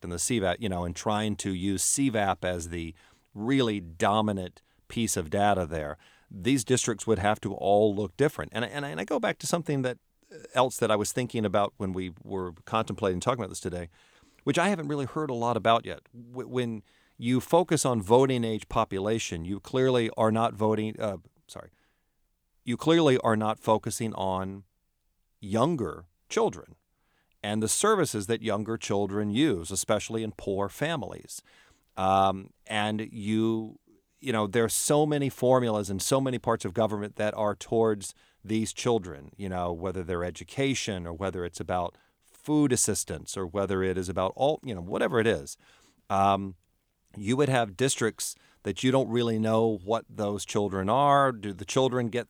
and the CVAP, you know, and trying to use CVap as the really dominant piece of data there, these districts would have to all look different. and and and I go back to something that else that I was thinking about when we were contemplating talking about this today, which I haven't really heard a lot about yet when, you focus on voting age population. You clearly are not voting. Uh, sorry, you clearly are not focusing on younger children and the services that younger children use, especially in poor families. Um, and you, you know, there are so many formulas and so many parts of government that are towards these children. You know, whether they're education or whether it's about food assistance or whether it is about all, you know, whatever it is. Um, you would have districts that you don't really know what those children are. Do the children get